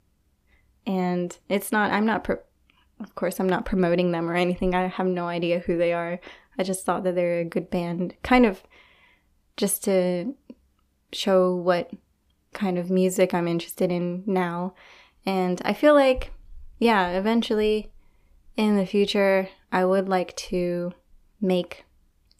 and it's not, I'm not, pro- of course, I'm not promoting them or anything. I have no idea who they are. I just thought that they're a good band, kind of just to show what kind of music I'm interested in now. And I feel like, yeah, eventually in the future, I would like to make